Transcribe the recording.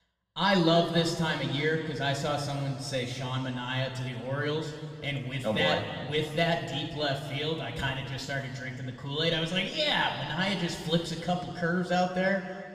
I love this time of year because I saw someone say Sean Mania to the Orioles, and with oh, that, boy. with that deep left field, I kind of just started drinking the Kool Aid. I was like, Yeah, Mania just flips a couple curves out there.